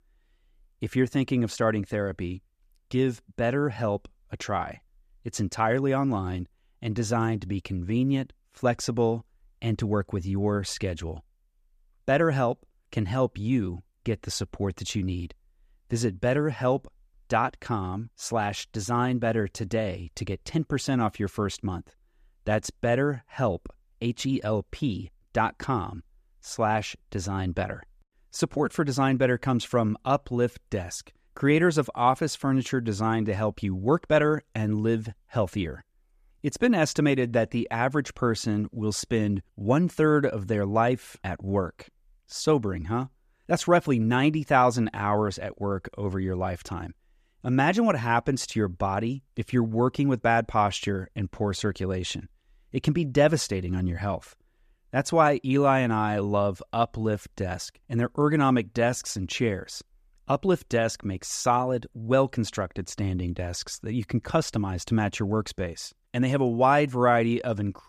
If you're thinking of starting therapy, give BetterHelp a try. It's entirely online and designed to be convenient, flexible, and to work with your schedule. BetterHelp can help you get the support that you need. Visit betterhelp.com slash designbetter today to get 10% off your first month. That's betterhelp.com slash designbetter. Support for Design Better comes from Uplift Desk, creators of office furniture designed to help you work better and live healthier. It's been estimated that the average person will spend one third of their life at work. Sobering, huh? That's roughly 90,000 hours at work over your lifetime. Imagine what happens to your body if you're working with bad posture and poor circulation. It can be devastating on your health. That's why Eli and I love Uplift Desk and their ergonomic desks and chairs. Uplift Desk makes solid, well constructed standing desks that you can customize to match your workspace. And they have a wide variety of